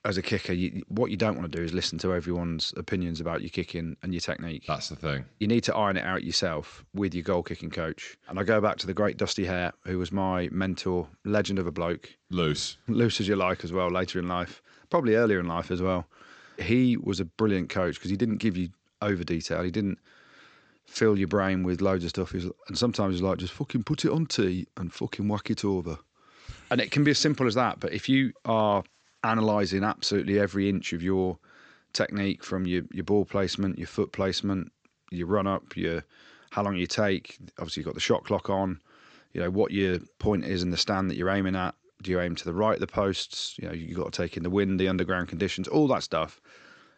as a kicker, you, what you don't want to do is listen to everyone's opinions about your kicking and your technique. That's the thing. You need to iron it out yourself with your goal kicking coach. And I go back to the great Dusty Hare, who was my mentor, legend of a bloke. Loose. Loose as you like as well, later in life, probably earlier in life as well he was a brilliant coach because he didn't give you over detail he didn't fill your brain with loads of stuff he was, and sometimes he's like just fucking put it on tee and fucking whack it over and it can be as simple as that but if you are analyzing absolutely every inch of your technique from your, your ball placement your foot placement your run up your how long you take obviously you've got the shot clock on you know what your point is in the stand that you're aiming at do you aim to the right of the posts? You know, you've got to take in the wind, the underground conditions, all that stuff.